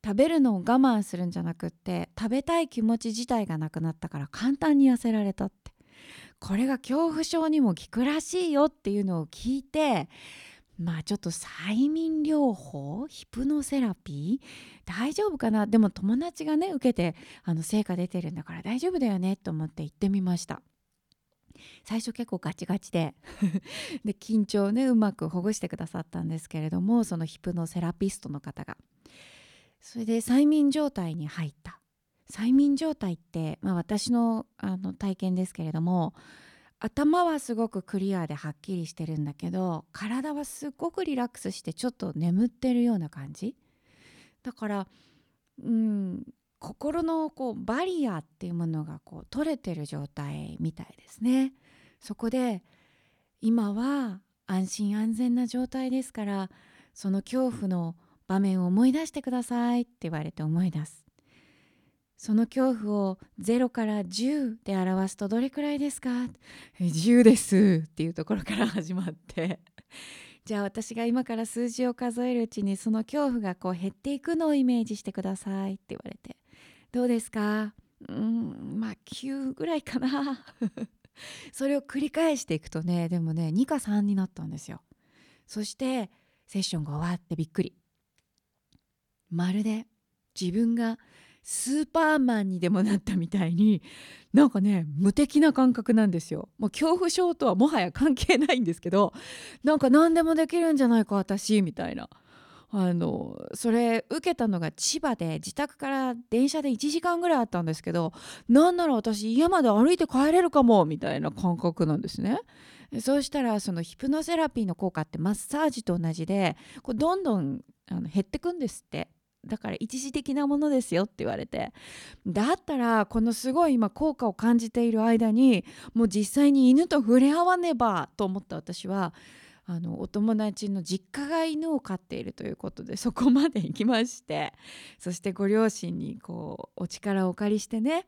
食べるのを我慢するんじゃなくって食べたい気持ち自体がなくなったから簡単に痩せられたってこれが恐怖症にも効くらしいよっていうのを聞いてまあちょっと催眠療法、ヒプノセラピー、大丈夫かなでも友達がね受けてあの成果出てるんだから大丈夫だよねと思って行ってみました最初結構ガチガチで で緊張をねうまくほぐしてくださったんですけれどもそのヒプノセラピストの方が。それで催眠状態に入った催眠状態ってまあ、私のあの体験ですけれども、頭はすごくクリアではっきりしてるんだけど、体はすごくリラックスしてちょっと眠ってるような感じだから、うん、心のこうバリアっていうものがこう取れてる状態みたいですね。そこで今は安心。安全な状態ですから、その恐怖の。場面を思思いいい出出してててくださいって言われて思い出すその恐怖を0から10で表すとどれくらいですか ?10 ですっていうところから始まって じゃあ私が今から数字を数えるうちにその恐怖がこう減っていくのをイメージしてくださいって言われてどうですかんまあ9ぐらいかな それを繰り返していくとねでもね2か3になったんですよ。そしてセッションが終わっってびっくりまるで自分がスーパーマンにでもなったみたいになんかね無敵な感覚なんですよもう恐怖症とはもはや関係ないんですけどなんか何でもできるんじゃないか私みたいなあのそれ受けたのが千葉で自宅から電車で1時間ぐらいあったんですけどなんなら私家まで歩いて帰れるかもみたいな感覚なんですね。そうしたらそのヒプノセラピーの効果ってマッサージと同じでどんどん減っていくんですってだから一時的なものですよって言われてだったらこのすごい今効果を感じている間にもう実際に犬と触れ合わねばと思った私はあのお友達の実家が犬を飼っているということでそこまで行きましてそしてご両親にこうお力をお借りしてね